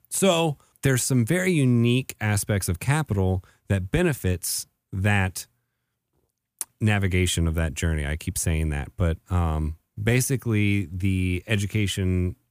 so there's some very unique aspects of capital that benefits that navigation of that journey i keep saying that but um, basically the education